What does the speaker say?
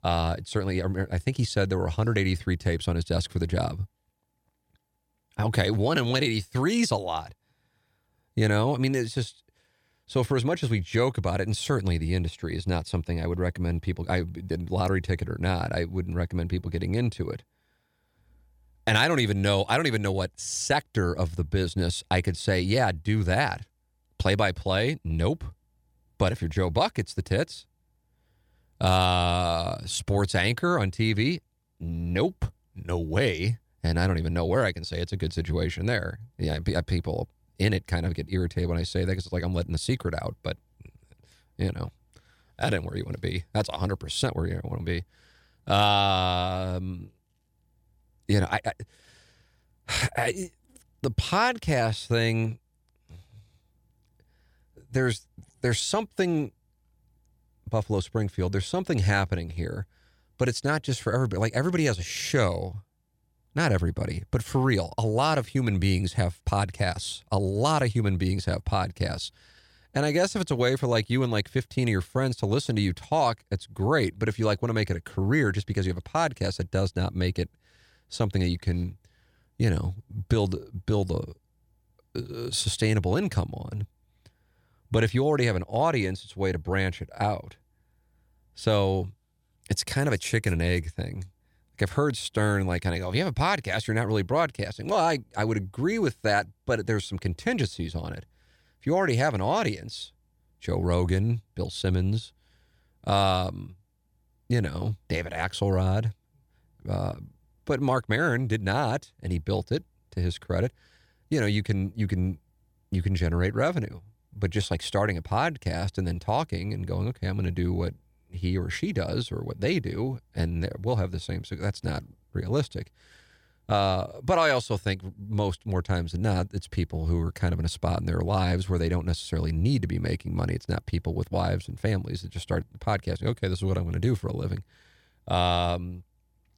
uh, it certainly, I think he said there were 183 tapes on his desk for the job. Okay, one and one eighty three is a lot, you know. I mean, it's just so for as much as we joke about it, and certainly the industry is not something I would recommend people. I, did lottery ticket or not, I wouldn't recommend people getting into it. And I don't even know. I don't even know what sector of the business I could say, yeah, do that. Play by play, nope. But if you're Joe Buck, it's the tits. Uh Sports anchor on TV, nope, no way and i don't even know where i can say it's a good situation there yeah people in it kind of get irritated when i say that because it's like i'm letting the secret out but you know that ain't where you want to be that's 100% where you want to be um, you know I, I, I, I the podcast thing there's there's something buffalo springfield there's something happening here but it's not just for everybody like everybody has a show not everybody but for real a lot of human beings have podcasts a lot of human beings have podcasts and i guess if it's a way for like you and like 15 of your friends to listen to you talk it's great but if you like want to make it a career just because you have a podcast it does not make it something that you can you know build build a, a sustainable income on but if you already have an audience it's a way to branch it out so it's kind of a chicken and egg thing like I've heard Stern like kind of go. If you have a podcast, you're not really broadcasting. Well, I I would agree with that, but there's some contingencies on it. If you already have an audience, Joe Rogan, Bill Simmons, um, you know, David Axelrod, uh, but Mark Maron did not, and he built it to his credit. You know, you can you can you can generate revenue, but just like starting a podcast and then talking and going, okay, I'm going to do what. He or she does, or what they do, and we'll have the same. So that's not realistic. Uh, but I also think, most more times than not, it's people who are kind of in a spot in their lives where they don't necessarily need to be making money. It's not people with wives and families that just start podcasting. Okay, this is what I'm going to do for a living. Um,